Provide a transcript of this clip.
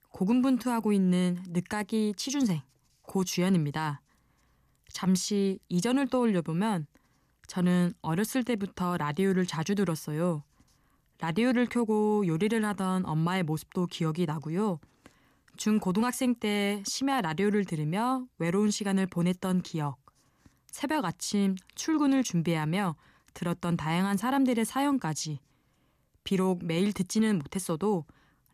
고군분투하고 있는 늦가기 치준생 고주연입니다. 잠시 이전을 떠올려 보면 저는 어렸을 때부터 라디오를 자주 들었어요. 라디오를 켜고 요리를 하던 엄마의 모습도 기억이 나고요. 중고등학생 때 심야 라디오를 들으며 외로운 시간을 보냈던 기억. 새벽 아침 출근을 준비하며 들었던 다양한 사람들의 사연까지. 비록 매일 듣지는 못했어도,